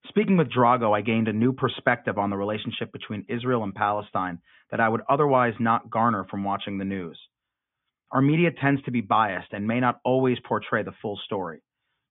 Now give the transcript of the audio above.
speaking with drago i gained a new perspective on the relationship between israel and palestine that i would otherwise not garner from watching the news our media tends to be biased and may not always portray the full story